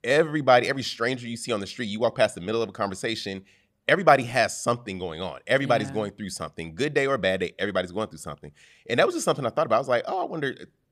everybody every stranger you see on the street you walk past the middle of a conversation Everybody has something going on. Everybody's yeah. going through something, good day or bad day, everybody's going through something. And that was just something I thought about. I was like, oh, I wonder. I